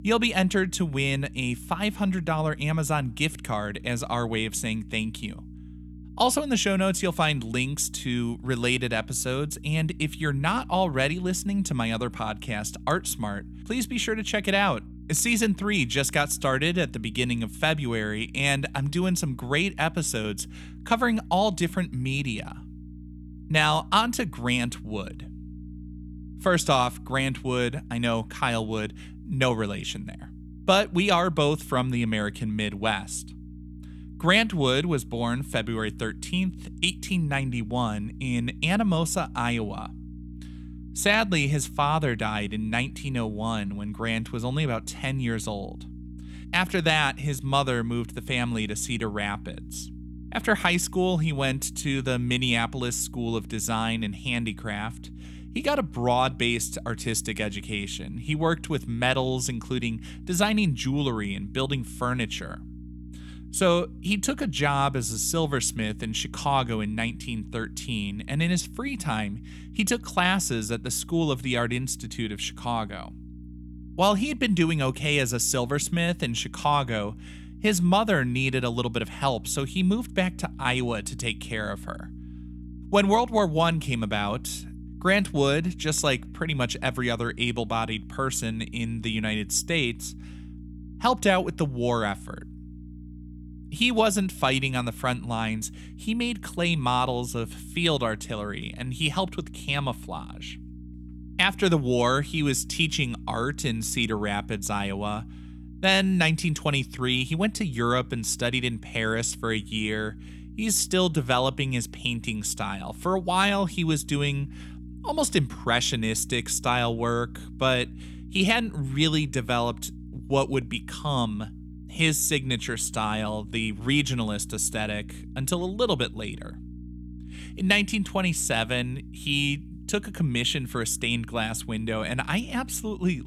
you'll be entered to win a $500 Amazon gift card as our way of saying thank you. Also in the show notes, you'll find links to related episodes and if you're not already listening to my other podcast Art Smart Please be sure to check it out. Season 3 just got started at the beginning of February, and I'm doing some great episodes covering all different media. Now, on to Grant Wood. First off, Grant Wood, I know Kyle Wood, no relation there. But we are both from the American Midwest. Grant Wood was born February 13th, 1891, in Anamosa, Iowa. Sadly, his father died in 1901 when Grant was only about 10 years old. After that, his mother moved the family to Cedar Rapids. After high school, he went to the Minneapolis School of Design and Handicraft. He got a broad based artistic education. He worked with metals, including designing jewelry and building furniture. So he took a job as a silversmith in Chicago in 1913, and in his free time, he took classes at the School of the Art Institute of Chicago. While he had been doing okay as a silversmith in Chicago, his mother needed a little bit of help, so he moved back to Iowa to take care of her. When World War I came about, Grant Wood, just like pretty much every other able bodied person in the United States, helped out with the war effort. He wasn't fighting on the front lines. He made clay models of field artillery and he helped with camouflage. After the war, he was teaching art in Cedar Rapids, Iowa. Then 1923, he went to Europe and studied in Paris for a year. He's still developing his painting style. For a while, he was doing almost impressionistic style work, but he hadn't really developed what would become his signature style, the regionalist aesthetic, until a little bit later. In 1927, he took a commission for a stained glass window, and I absolutely